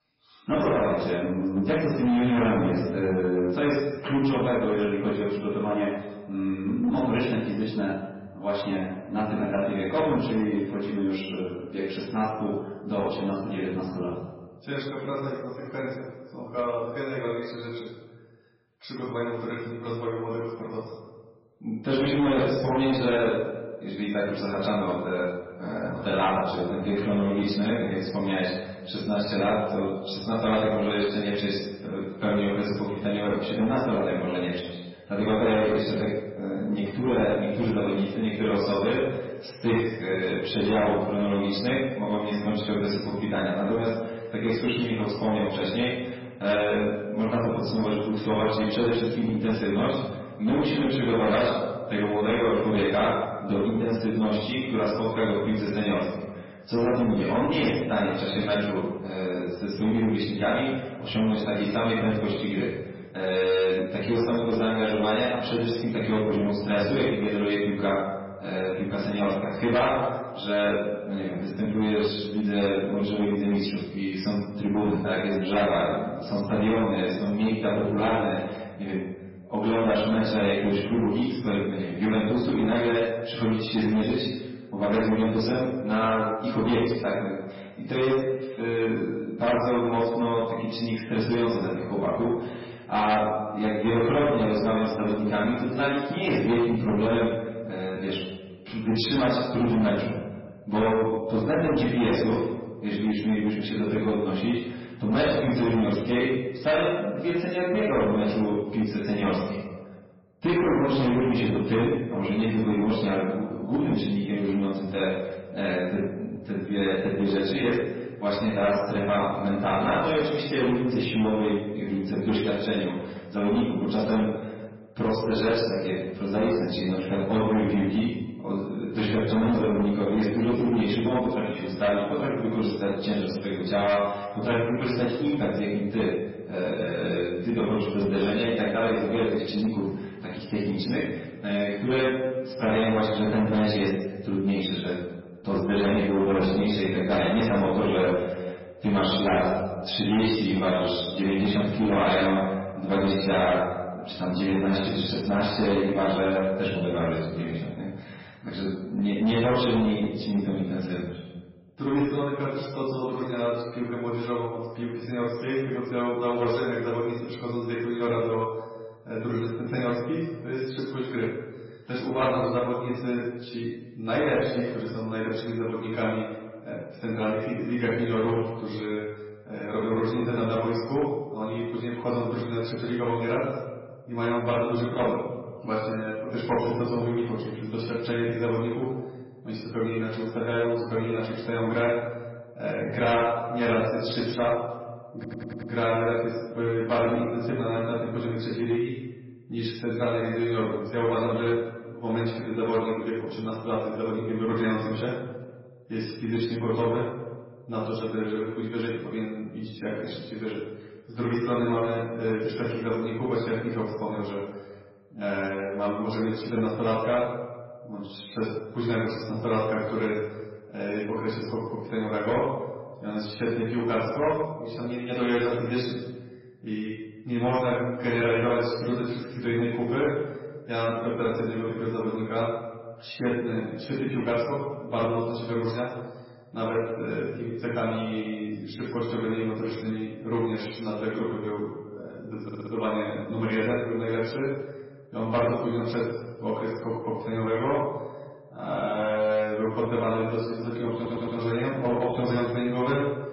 No to dawajcie, jak to z tymi juniorami jest? Co jest kluczowego, jeżeli chodzi o przygotowanie motoryczne, fizyczne właśnie na tym etapie wiekowym, czyli wchodzimy już w wiek 16 do 18-19 lat? Ciężka praca i konsekwencja. Są chyba dwie najważniejsze rzeczy w przygotowaniu motorycznym i w rozwoju młodego sportowca. Też musimy wspomnieć, że jeżeli tak już zahaczamy o te, o te lata, czy o ten wiek chronologiczny, tak jak wspomniałeś, 16 lat, to 16-latek może jeszcze nie przejść w pełni okresu pokwitaniowego. 17-latek może nie przejść. Dlatego te, jeszcze te, niektóre, niektórzy zawodnicy, niektóre osoby z tych przedziałów chronologicznych mogą nie skończyć okresu pokwitania. Natomiast, tak jak słusznie Michał wspomniał wcześniej, można to podsumować w dwóch słowach, czyli przede wszystkim intensywność. My musimy przygotować tego młodego człowieka do intensywności, która spotka go w piłce seniorskiej. Co za tym idzie? On nie jest w stanie w czasie meczu ze swoimi rówieśnikami osiągnąć takiej samej prędkości gry, takiego samego zaangażowania, a przede wszystkim takiego poziomu stresu, jaki generuje piłka, piłka seniorska. Chyba, że no nie wiem, występujesz w lidze w Młodzieżowej Lidze Mistrzów i są trybuny, tak? jest wrzawa, są stadiony, są miejsca popularne. Nie wiem oglądasz mecze jakiegoś klubu X, powiedzmy, nie wiem, Juventusu i nagle przychodzi ci się zmierzyć, uwaga, z Juventusem na ich obiekcie, tak? No I to jest w, bardzo mocno taki czynnik stresujący dla tych chłopaków, a jak wielokrotnie rozmawiam z zawodnikami, to dla nich nie jest wielkim problemem, wiesz, wytrzymać trudy meczu, bo pod względem GPS-ów, jeżeli już mielibyśmy się do tego odnosić, to mecz w piłce juniorskiej wcale wielce nie odbiega od meczu w piłce seniorskiej. Tylko i wyłącznie różni się to tym, a może nie tylko i wyłącznie, ale głównym czynnikiem różniącym te, te, te, dwie, te dwie rzeczy jest właśnie ta strefa mentalna, no i oczywiście różnice siłowej, i różnice w doświadczeniu zawodników, bo czasem proste rzeczy, takie prozaiczne, czyli na przykład odbiór piłki doświadczonemu zawodnikowi jest dużo trudniejszy, bo on potrafi się ustawić, potrafi wykorzystać ciężar swojego ciała, potrafi wykorzystać impet, z jakim ty, e, ty dochodzisz do zderzenia i tak dalej. Jest na wiele tych czynników takich technicznych, e, które sprawiają właśnie, że ten mecz jest trudniejszy, że to zderzenie było boleśniejsze i tak dalej. Nie samo to, że ty masz lat 30 i ważysz 90 kg, a ja mam 20, czy tam 19, czy 16 i ważę też mogę ważyć 90, nie? Także nie, nie to czyni, czyni tą intensywność. Z drugiej strony, chyba też to, co odróżnia piłkę młodzieżową od piłki seniorskiej, z tego, co ja zauważyłem, jak zawodnicy przychodzą z wieku juniora do drużyn seniorskich, to jest szybkość gry. Też uważam, że zawodnicy ci najlepsi, którzy są najlepszymi zawodnikami w centralnych ligach juniorów, którzy robią różnicę tam na boisku, oni później wchodzą w drużynę trzecioligową nieraz i mają bardzo duży problem. Właśnie też poprzez to, co mówił Michał, czyli przez doświadczenie tych zawodników. Oni się zupełnie inaczej ustawiają, zupełnie inaczej czytają grę. Gra nieraz jest szybsza, gra nieraz jest bardziej intensywna nawet na tym poziomie trzeciej ligi niż w centralnej lidze juniorów. Więc ja uważam, że w momencie, kiedy zawodnik w wieku 18 lat jest zawodnikiem wyróżniającym się, jest fizycznie gotowy na to, żeby, żeby pójść wyżej, to powinien iść jak najszybciej wyżej. Z drugiej strony mamy też takich zawodników, właśnie jak Michał wspomniał, że. Yy, mamy Może mieć 17-latka, bądź 6, późnego 16-latka, który jest w okresie skoku pokwitaniowego. I on jest świetny piłkarsko, i już tam nie, nie dojeżdża fizycznie. I nie można generalizować, wrzucać wszystkich do jednej kupy. Ja na przykład teraz jednego takiego zawodnika. Świetny, świetny piłkarsko, bardzo mocno się wyróżnia. Nawet yy, takimi cechami szybkościowymi, i motorycznymi, również na tle grupy był yy, zdecydowanie numer jeden, był najlepszy. I on bardzo późno wszedł w okres skoku pokwitaniowego. Eee, był poddawany dosyć wysokim obciążeniem obciążeniom treningowym,